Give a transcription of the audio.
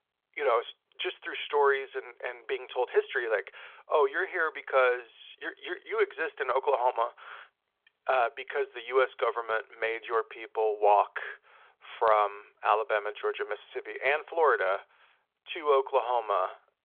you know just through stories and and being told history like oh you're here because you're, you're, you exist in oklahoma uh, because the us government made your people walk from Alabama, Georgia, Mississippi and Florida to Oklahoma